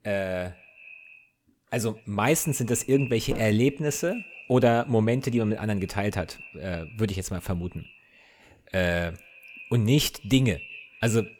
äh, also meistens sind das irgendwelche Erlebnisse oder Momente, die man mit anderen geteilt hat, äh, würde ich jetzt mal vermuten. Äh, und nicht Dinge. Also,